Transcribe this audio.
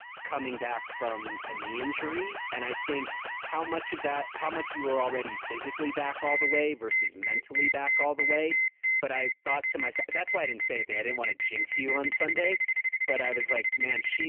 coming back from a knee injury and i think how much of that how much you were already physically back all the way versus mentally back all the way but i thought to myself that's why i didn't say anything i didn't want to jinx you on sunday but i was like man